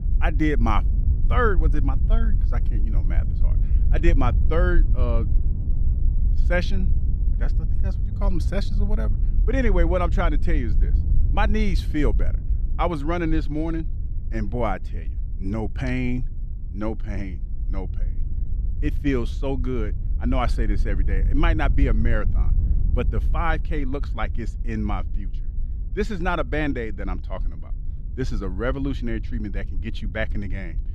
I did my third, was it my third? Because I can't, you know, math is hard. I did my third uh, session. That's I think that's what you call them, sessions or whatever. But anyway, what I'm trying to tell you is this: my knees feel better. I was running this morning. And boy, I tell you. No pain, no pain, no pain. It feels so good. I know I say this every day. It might not be a marathon, but the 5K looks like it's in my future. This is not a band-aid that I'm talking about. This is a revolutionary treatment that can get you back in the game.